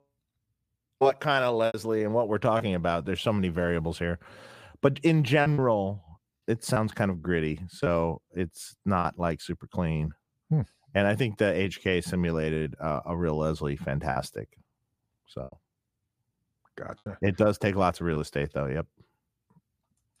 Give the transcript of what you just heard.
what kind of Leslie and what we're talking about? There's so many variables here, but in general, it sounds kind of gritty, so it's not like super clean. Hmm. And I think the HK simulated uh, a real Leslie, fantastic. So, gotcha. It does take lots of real estate, though. Yep. Uh,